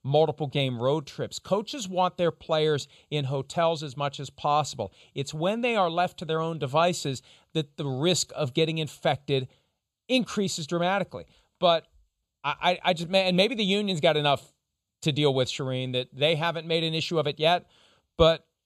multiple game road trips coaches want their players in hotels as much as possible it's when they are left to their own devices that the risk of getting infected increases dramatically but i, I just and maybe the union's got enough to deal with shireen that they haven't made an issue of it yet but